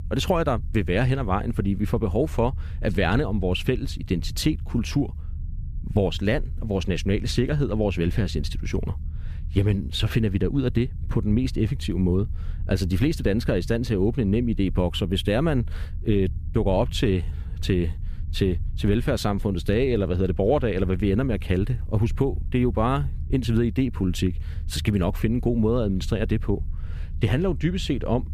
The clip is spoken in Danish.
og det tror jeg, der vil være hen ad vejen, fordi vi får behov for at værne om vores fælles identitet, kultur, vores land og vores nationale sikkerhed og vores velfærdsinstitutioner, jamen så finder vi der ud af det på den mest effektive måde. Altså de fleste danskere er i stand til at åbne en nem idéboks, og hvis der man øh, dukker op til. til til, til velfærdssamfundets dag, eller hvad hedder det, borgerdag, eller hvad vi ender med at kalde det. Og husk på, det er jo bare indtil videre idépolitik, så skal vi nok finde en god måde at administrere det på. Det handler jo dybest set om,